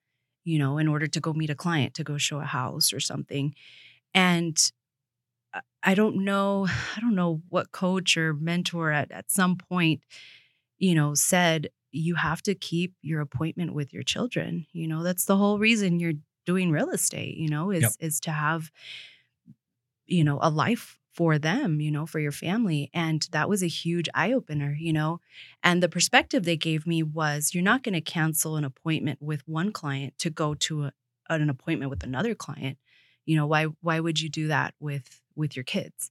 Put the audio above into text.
you know, in order to go meet a client to go show a house or something, and. I don't know I don't know what coach or mentor at, at some point you know said you have to keep your appointment with your children you know that's the whole reason you're doing real estate you know is yep. is to have you know a life for them you know for your family and that was a huge eye opener you know and the perspective they gave me was you're not going to cancel an appointment with one client to go to a, an appointment with another client you know why why would you do that with with your kids,